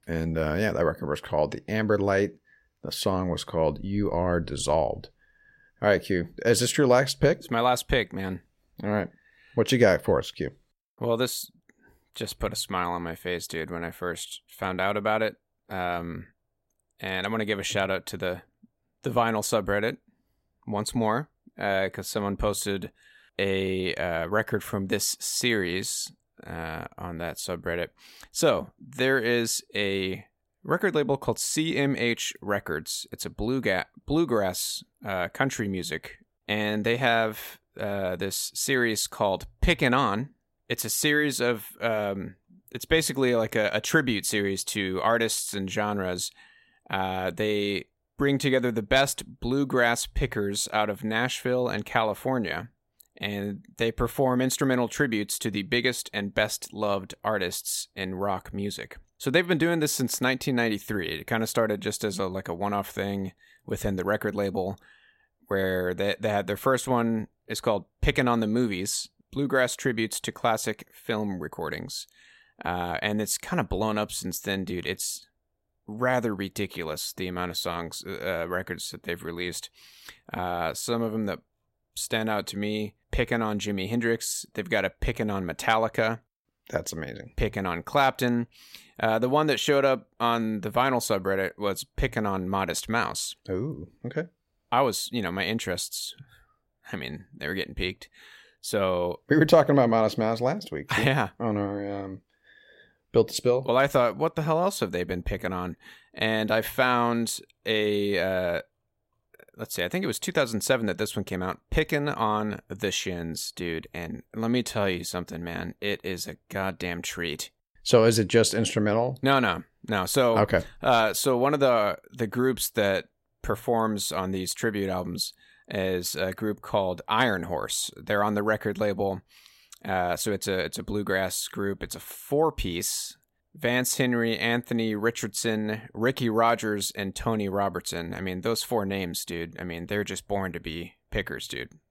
And uh, yeah, that record was called "The Amber Light." The song was called "You Are Dissolved." All right, Q. Is this your last pick? It's my last pick, man. All right, what you got for us, Q? Well, this just put a smile on my face, dude. When I first found out about it, um, and I want to give a shout out to the, the vinyl subreddit, once more, uh, because someone posted. A uh, record from this series uh, on that subreddit. So there is a record label called CMH Records. It's a blue ga- bluegrass uh, country music. And they have uh, this series called Pickin' On. It's a series of, um, it's basically like a, a tribute series to artists and genres. Uh, they bring together the best bluegrass pickers out of Nashville and California. And they perform instrumental tributes to the biggest and best loved artists in rock music. So they've been doing this since 1993. It kind of started just as a like a one off thing within the record label, where they they had their first one. is called "Picking on the Movies: Bluegrass Tributes to Classic Film Recordings," uh, and it's kind of blown up since then, dude. It's rather ridiculous the amount of songs, uh, records that they've released. Uh, some of them that. Stand out to me picking on Jimi Hendrix. They've got a picking on Metallica. That's amazing. Picking on Clapton. Uh, the one that showed up on the vinyl subreddit was picking on Modest Mouse. Oh, okay. I was, you know, my interests, I mean, they were getting peaked. So we were talking about Modest Mouse last week. Too, yeah. On our, um, Built to Spill. Well, I thought, what the hell else have they been picking on? And I found a, uh, let's see i think it was 2007 that this one came out picking on the shins dude and let me tell you something man it is a goddamn treat so is it just instrumental no no no so okay uh, so one of the the groups that performs on these tribute albums is a group called iron horse they're on the record label uh, so it's a it's a bluegrass group it's a four piece Vance Henry, Anthony Richardson, Ricky Rogers, and Tony Robertson. I mean, those four names, dude. I mean, they're just born to be pickers,